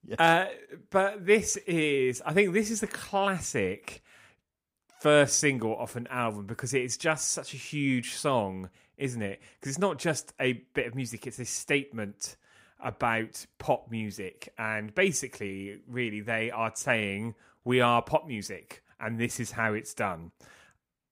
but this is. I think this is the classic first single off an album because it is just such a huge song isn't it because it's not just a bit of music it's a statement about pop music and basically really they are saying we are pop music and this is how it's done